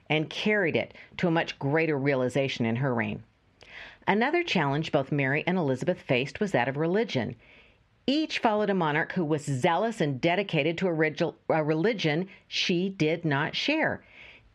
and carried it to a much greater realization in her reign. Another challenge both Mary and Elizabeth faced was that of religion. Each followed a monarch who was zealous and dedicated to a religion she did not share.